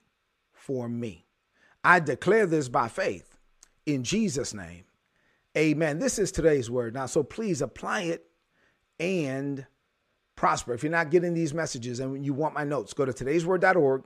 for me i declare this by faith in jesus name amen this is today's word now so please apply it and prosper if you're not getting these messages and you want my notes go to todaysword.org